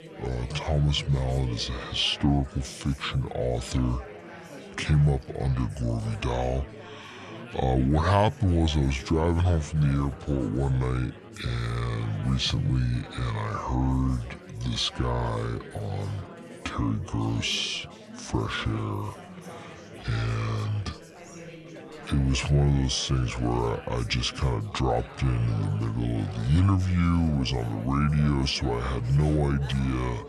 Uh, Thomas Mallon is a historical fiction author who came up under Gore Vidal. Uh, what happened was I was driving home from the airport one night, and recently, and I heard this guy on Terry Gross' Fresh Air, and it was one of those things where I, I just kind of dropped in in the middle of the interview. It was on the radio, so I had no idea